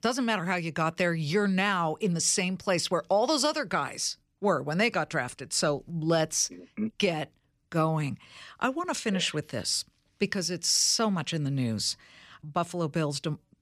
Doesn't matter how you got there. You're now in the same place where all those other guys were when they got drafted. So let's get going. I want to finish yeah. with this because it's so much in the news. Buffalo Bills.